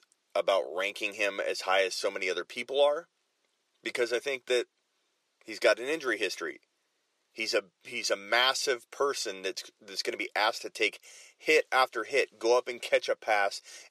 about ranking him as high as so many other people are because i think that he's got an injury history. He's a he's a massive person that's that's going to be asked to take hit after hit, go up and catch a pass